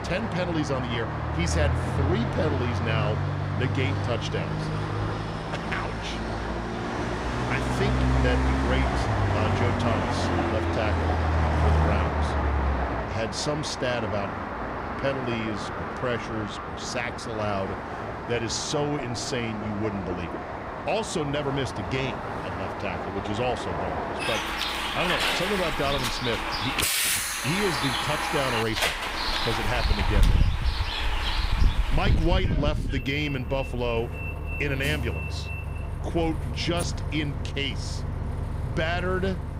10 penalties on the year. He's had three penalties now negate touchdowns. Ouch. I think that the great. Uh, Joe Thomas, left tackle for the Browns, had some stat about penalties or pressures or sacks allowed that is so insane you wouldn't believe it. Also, never missed a game at left tackle, which is also bonkers. But I don't know something about Donovan Smith. He he is the touchdown eraser because it happened again to him. Mike White left the game in Buffalo in an ambulance, quote, just in case battered